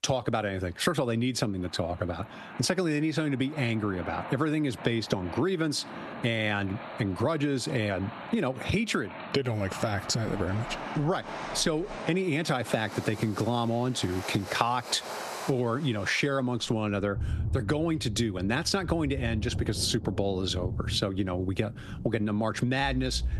talk about anything. First of all, they need something to talk about. And secondly, they need something to be angry about. Everything is based on grievance and and grudges and, you know, hatred. They don't like facts either very much. Right. So any anti-fact that they can glom onto, concoct, or, you know, share amongst one another, they're going to do. And that's not going to end just because the Super Bowl is over. So, you know, we get we'll get into March Madness